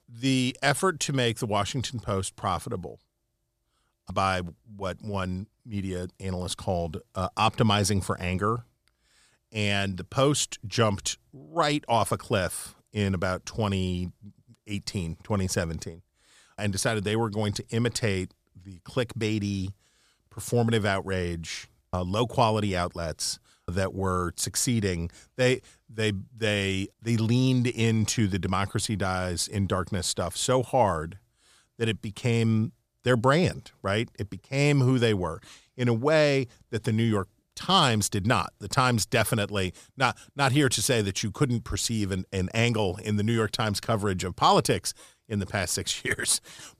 The effort to make the Washington Post profitable by what one media analyst called uh, optimizing for anger and the post jumped right off a cliff in about 2018 2017 and decided they were going to imitate the clickbaity performative outrage uh, low quality outlets that were succeeding they they they they leaned into the democracy dies in darkness stuff so hard that it became their brand, right? It became who they were in a way that the New York Times did not. The Times definitely not. Not here to say that you couldn't perceive an, an angle in the New York Times coverage of politics in the past six years,